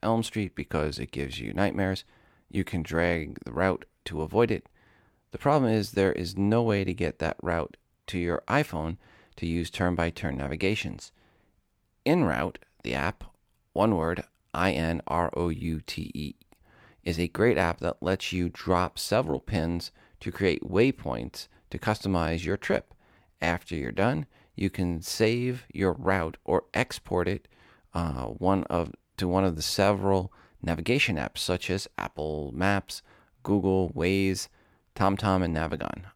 Elm Street because it gives you nightmares. You can drag the route to avoid it. The problem is, there is no way to get that route to your iPhone to use turn by turn navigations. InRoute, the app, one word, I N R O U T E, is a great app that lets you drop several pins to create waypoints to customize your trip. After you're done, you can save your route or export it uh, one of, to one of the several navigation apps, such as Apple Maps, Google Waze, TomTom, Tom, and Navagon.